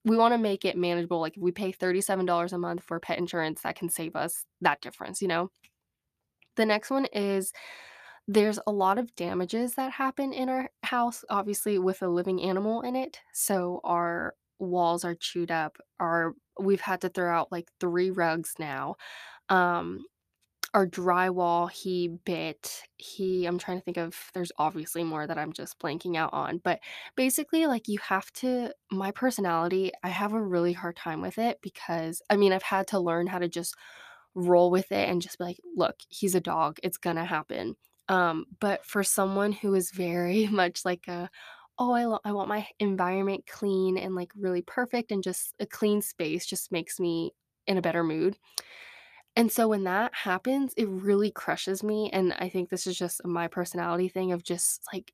we want to make it manageable like if we pay $37 a month for pet insurance that can save us that difference you know the next one is there's a lot of damages that happen in our house obviously with a living animal in it so our walls are chewed up our we've had to throw out like three rugs now um our drywall he bit he I'm trying to think of there's obviously more that I'm just blanking out on but basically like you have to my personality I have a really hard time with it because I mean I've had to learn how to just roll with it and just be like look he's a dog it's going to happen um but for someone who is very much like a oh I lo- I want my environment clean and like really perfect and just a clean space just makes me in a better mood and so when that happens it really crushes me and i think this is just my personality thing of just like